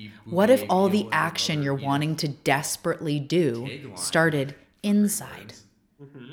What if all the action you're wanting to desperately do started inside?